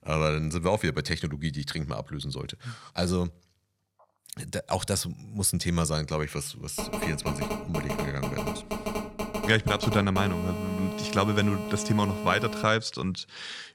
aber dann sind wir auch wieder bei Technologie, die ich dringend mal ablösen sollte. Also, auch das muss ein Thema sein, glaube ich, was, was 24 unbedingt angegangen werden muss. Ja, ich bin absolut deiner Meinung. Und ich glaube, wenn du das Thema auch noch weiter treibst und